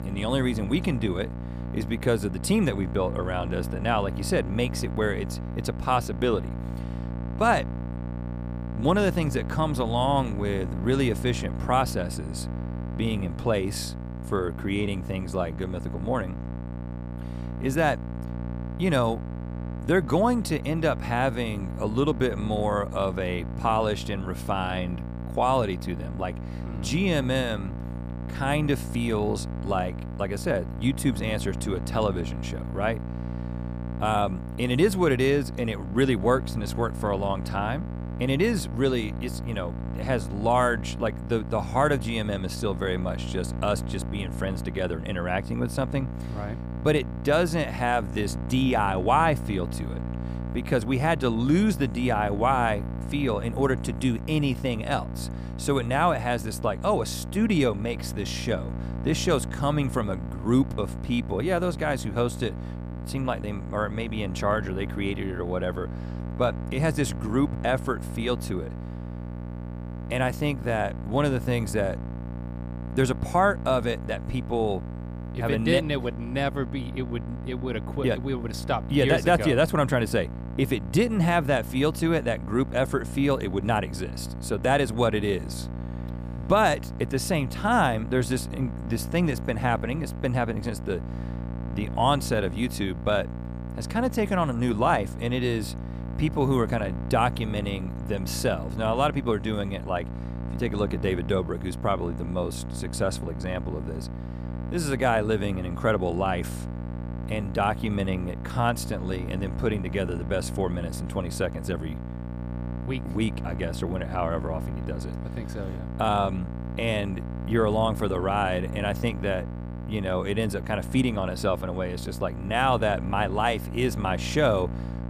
And the only reason we can do it is because of the team that we built around us that now like you said makes it where it's it's a possibility. But one of the things that comes along with really efficient processes being in place for creating things like Good mythical morning is that you know they're going to end up having a little bit more of a polished and refined quality to them. Like mm-hmm. GMM kind of feels like, like I said, YouTube's answers to a television show, right? Um, and it is what it is, and it really works, and it's worked for a long time. And it is really, it's you know, has large like the the heart of GMM is still very much just us just being friends together and interacting with something, right? But it doesn't have this DIY feel to it, because we had to lose the DIY feel in order to do anything else. So it, now it has this like, oh, a studio makes this show. This show's coming from a group of people. Yeah, those guys who host it. Seem like they are maybe in charge, or they created it, or whatever. But it has this group effort feel to it, and I think that one of the things that there's a part of it that people—if it didn't, ne- it would never be. It would it would quit. Yeah. We would have stopped. Yeah, that, that's yeah. That's what I'm trying to say. If it didn't have that feel to it, that group effort feel, it would not exist. So that is what it is. But at the same time, there's this in, this thing that's been happening. It's been happening since the the onset of youtube but has kind of taken on a new life and it is people who are kind of documenting themselves now a lot of people are doing it like if you take a look at david dobrik who's probably the most successful example of this this is a guy living an incredible life and documenting it constantly and then putting together the best four minutes and 20 seconds every week week i guess or when it, however often he does it i think so yeah um, and you're along for the ride and i think that you know it ends up kind of feeding on itself in a way it's just like now that my life is my show